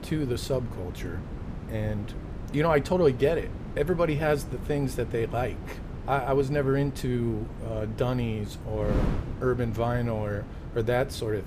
to the subculture. And, you know, I totally get it. Everybody has the things that they like. I, I was never into uh, Dunnies or Urban Vinyl or, or that sort of